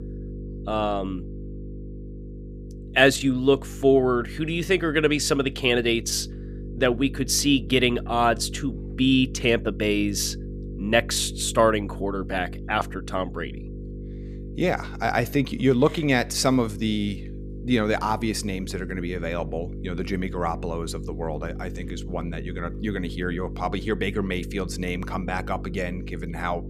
um, as you look forward. Who do you think are going to be some of the candidates that we could see getting odds to be Tampa Bay's next starting quarterback after Tom Brady? Yeah, I, I think you're looking at some of the you know the obvious names that are going to be available. You know, the Jimmy Garoppolo's of the world. I, I think is one that you're gonna you're gonna hear. You'll probably hear Baker Mayfield's name come back up again, given how.